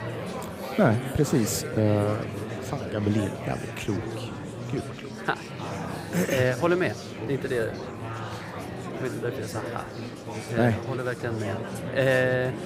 Nej, precis. Uh, fan Gavelin, jävligt klok. Gud vad klok. Ha. Eh, håller med. Det är inte det, det var inte därför jag sa ha. Eh, håller verkligen med. Eh,